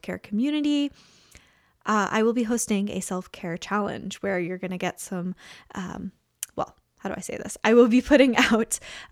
care community. Uh, I will be hosting a self-care challenge where you're going to get some, um, how do I say this? I will be putting out,